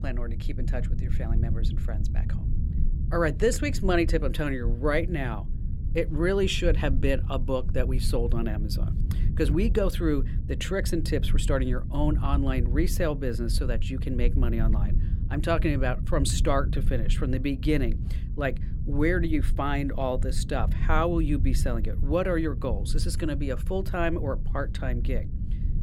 in order to keep in touch with your family members and friends back home. All right, this week's money tip I'm telling you right now. It really should have been a book that we sold on Amazon. Cuz we go through the tricks and tips for starting your own online resale business so that you can make money online. I'm talking about from start to finish, from the beginning. Like where do you find all this stuff? How will you be selling it? What are your goals? This is going to be a full-time or a part-time gig.